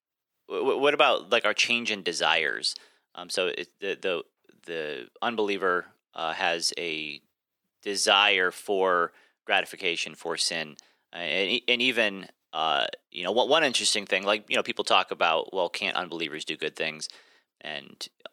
w- what about like our change in desires um, so it, the the the unbeliever uh, has a desire for gratification for sin and, and even uh, you know, what, one interesting thing, like, you know, people talk about, well, can't unbelievers do good things? And